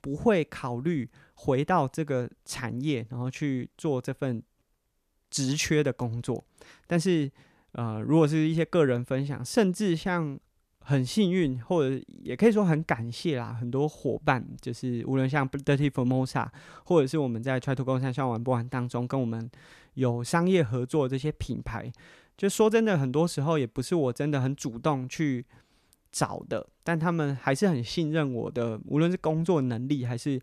不会考虑回到这个产业，然后去做这份职缺的工作。但是，呃，如果是一些个人分享，甚至像很幸运，或者也可以说很感谢啦，很多伙伴，就是无论像 Dirty Formosa，或者是我们在 Try to go 山校完不完当中跟我们有商业合作的这些品牌，就说真的，很多时候也不是我真的很主动去。找的，但他们还是很信任我的，无论是工作能力还是